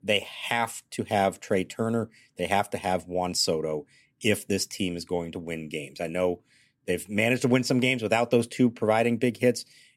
They have to have Trey Turner. They have to have Juan Soto. If this team is going to win games, I know they've managed to win some games without those two providing big hits